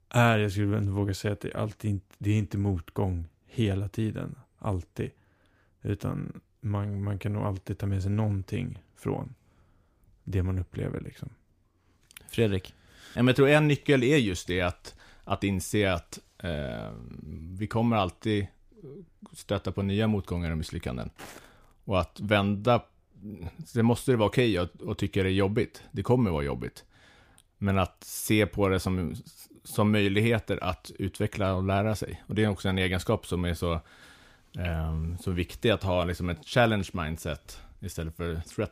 är, jag skulle ändå våga säga att det är alltid, det är inte motgång hela tiden, alltid. Utan man, man kan nog alltid ta med sig någonting från det man upplever. Liksom. Fredrik? Jag tror en nyckel är just det att att inse att eh, vi kommer alltid stötta på nya motgångar och misslyckanden. Och att vända, det måste vara okej okay att tycka det är jobbigt. Det kommer vara jobbigt. Men att se på det som, som möjligheter att utveckla och lära sig. Och det är också en egenskap som är så, eh, så viktig att ha liksom ett challenge-mindset istället för